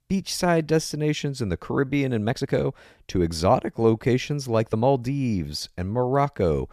beachside destinations in the Caribbean and Mexico to exotic locations like the Maldives and Morocco,